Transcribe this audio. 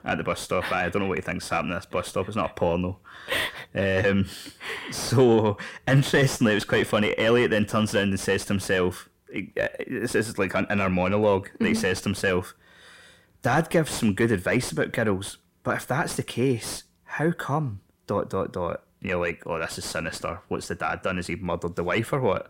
At the bus stop. Aye, I don't know what he thinks happened at this bus stop. It's not a porno. um, so, interestingly, it was quite funny. Elliot then turns around and says to himself, he, this is like an inner monologue mm-hmm. that he says to himself, Dad gives some good advice about girls, but if that's the case, how come? Dot, dot, dot. And you're like, oh, this is sinister. What's the dad done? Has he murdered the wife or what?